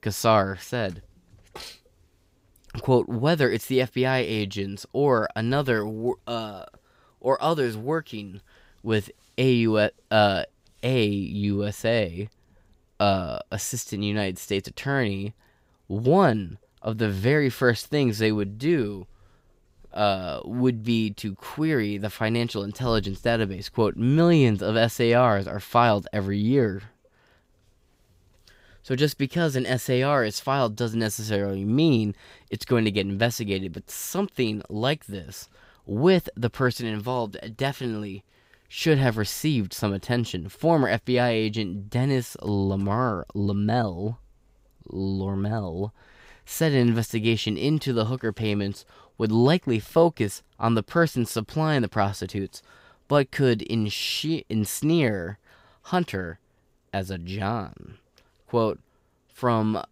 Kassar said. Quote Whether it's the FBI agents or, another, uh, or others working with AUS, uh, AUSA, uh, Assistant United States Attorney, one of the very first things they would do uh, would be to query the financial intelligence database. quote, millions of sar's are filed every year. so just because an sar is filed doesn't necessarily mean it's going to get investigated, but something like this with the person involved definitely should have received some attention. former fbi agent dennis lamar Lamel, lormel. Said an investigation into the Hooker payments would likely focus on the person supplying the prostitutes, but could inshe- ensnare Hunter as a John. Quote From